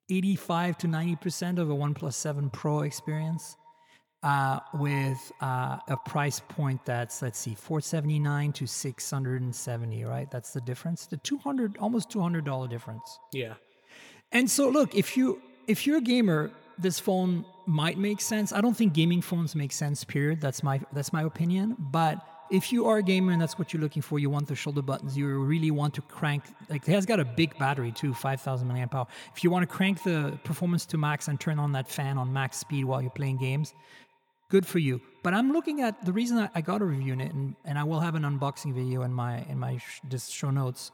eighty five to ninety percent of a OnePlus Plus Seven Pro experience. Uh, with uh, a price point that's let's see, four seventy nine to six hundred and seventy, right? That's the difference, the two hundred, almost two hundred dollar difference. Yeah. And so, look, if you if you're a gamer, this phone might make sense. I don't think gaming phones make sense, period. That's my that's my opinion. But if you are a gamer and that's what you're looking for, you want the shoulder buttons. You really want to crank. Like it has got a big battery too, five thousand milliamp hour. If you want to crank the performance to max and turn on that fan on max speed while you're playing games. Good for you, but I'm looking at the reason I got a review it, and and I will have an unboxing video in my in my sh- just show notes.